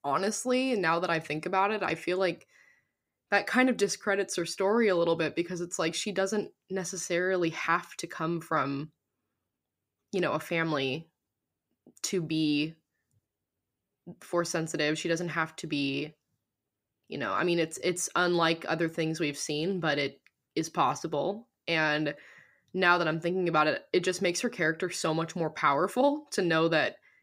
honestly, now that I think about it, I feel like that kind of discredits her story a little bit because it's like she doesn't necessarily have to come from, you know, a family to be force sensitive she doesn't have to be you know i mean it's it's unlike other things we've seen but it is possible and now that i'm thinking about it it just makes her character so much more powerful to know that